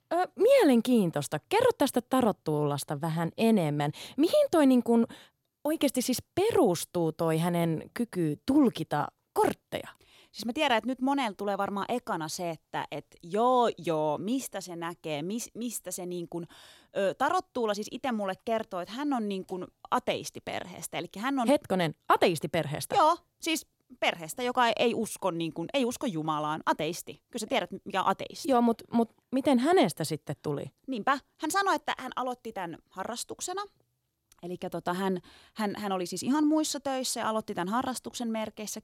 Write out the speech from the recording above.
Ö, mielenkiintoista. Kerro tästä Tarottuulasta vähän enemmän. Mihin toi niinku oikeasti siis perustuu toi hänen kyky tulkita kortteja? Siis mä tiedän, että nyt monelle tulee varmaan ekana se, että, että joo, joo, mistä se näkee, mis, mistä se Tarot niinku, Tarottuulla siis itse mulle kertoo, että hän on ateisti niinku ateistiperheestä. Eli hän on. Hetkonen, ateistiperheestä. Joo. Siis perheestä, joka ei usko, niin kuin, ei usko Jumalaan. Ateisti. Kyllä sä tiedät, mikä on ateisti. Joo, mutta, mutta miten hänestä sitten tuli? Niinpä. Hän sanoi, että hän aloitti tämän harrastuksena. Eli tota, hän, hän, hän oli siis ihan muissa töissä ja aloitti tämän harrastuksen merkeissä,